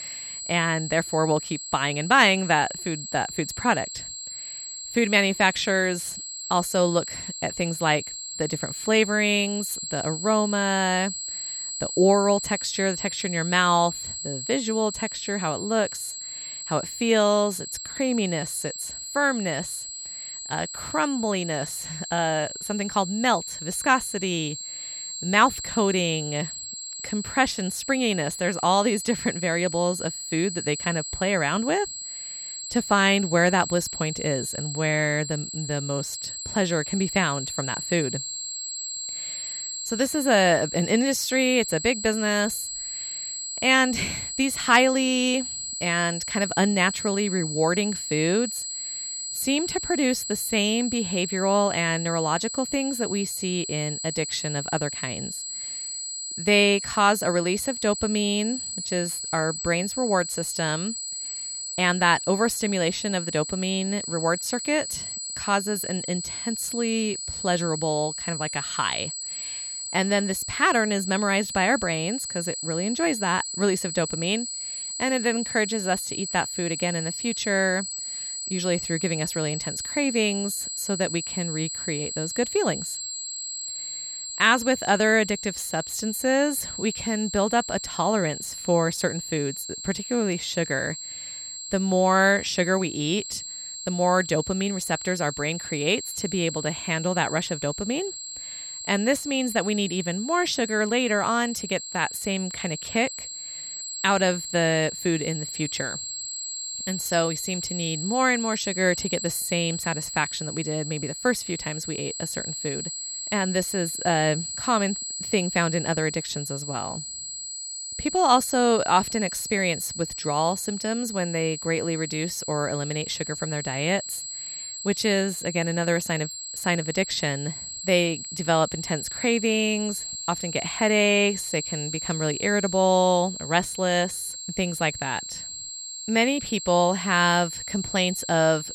and therefore we'll keep buying and buying that food that food's product. Food manufacturers also look at things like the different flavorings, the aroma, the oral texture, the texture in your mouth, the visual texture, how it looks, how it feels, its creaminess, its firmness, uh, crumbliness, uh, something called melt, viscosity, mouth coating, compression, springiness. There's all these different variables of food that they kind of play around with to find where that bliss point is and where the, the most pleasure can be found from that food. So, this is a, an industry, it's a big business. And these highly and kind of unnaturally rewarding foods seem to produce the same behavioral and neurological things that we see in addiction of other kinds. They cause a release of dopamine, which is our brain's reward system. And that overstimulation of the dopamine reward circuit causes an intensely pleasurable kind of like a high. And then this pattern is memorized by our brains because it really enjoys that release of dopamine. And it encourages us to eat that food again in the future, usually through giving us really intense cravings so that we can recreate those good feelings. As with other addictive substances, we can build up a tolerance for certain foods, particularly sugar. The more sugar we eat, the more dopamine receptors our brain creates to be able to handle that rush of dopamine. And this means that we need even more sugar later on to get that same kind of kick out of the food in the future. And so we seem to need more and more sugar to get the same satisfaction that we did maybe the first few times we ate a certain food. And this is a common thing found in other addictions as well. People also often experience withdrawal symptoms when they greatly reduce or eliminate sugar from their diets, which is, again, another sign of, sign of addiction. They develop intense cravings, often get headaches, they can become really irritable, restless, things like that. Many people have complaints of